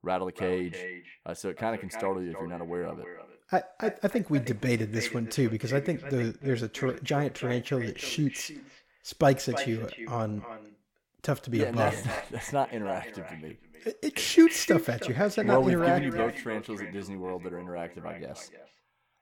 rattle the cage. Uh, so it kind of can startle you if you're not aware of it. I I, I think we debated this one too because I think the, there's a tar- giant tarantula that shoots. Spikes at you on, tough to be yeah, above. That's, that's not interactive to me. It, it shoots stuff at you. How's that? Well, not we've interactive? given you both tarantulas at Disney World that are interactive. I guess.